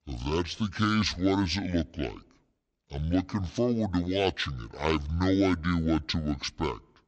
If that's the case, what does it look like? I'm looking forward to watching it. I have no idea what to expect.